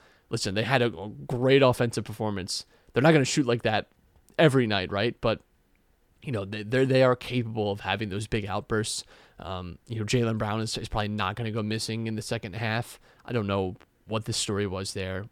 Listen, they had a great offensive performance. They're not gonna shoot like that every night, right? But you know they they are capable of having those big outbursts. Um, you know Jalen Brown is, is probably not going to go missing in the second half. I don't know what the story was there